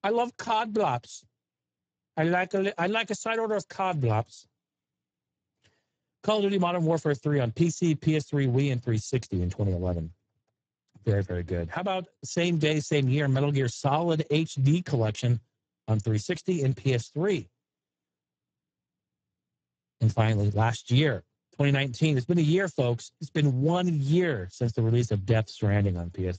I love Cod Blops. I like, a, I like a side order of COD blops. Call of Duty Modern Warfare 3 on PC, PS3, Wii, and 360 in 2011. Very, very good. How about same day, same year, Metal Gear Solid HD collection on 360 and PS3? And finally, last year, 2019. It's been a year, folks. It's been one year since the release of Death Stranding on PS4.